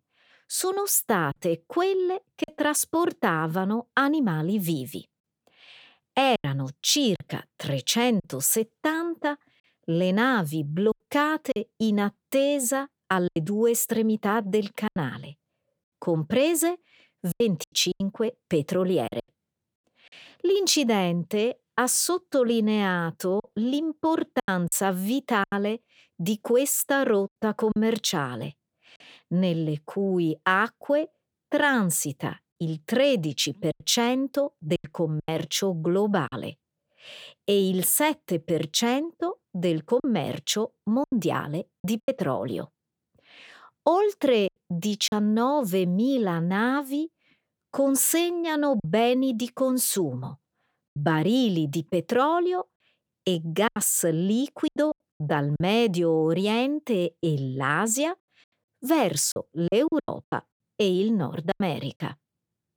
sono state quelle che trasportavano animali vivi. Erano circa 370 le navi bloccate in attesa alle due estremità del canale, comprese 25 petroliere. L'incidente ha sottolineato l'importanza vitale di questa rotta commerciale, nelle cui acque transita il 13% del commercio globale e il 7% del commercio mondiale di petrolio. Oltre 19.000 navi consegnano beni di consumo, barili di petrolio e gas liquido dal Medio Oriente e l'Asia verso l'Europa e il Nord America.